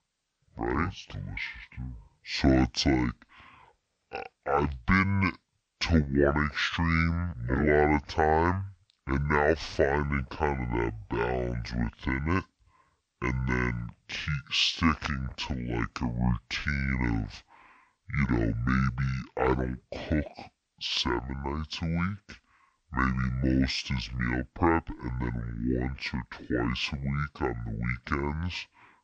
Right. That's delicious too. So it's like I- I've been to one extreme yep. a lot of time and now finding kind of that balance within it and then keep sticking to like a routine of you know maybe i don't cook seven nights a week maybe most is meal prep and then once or twice a week on the weekends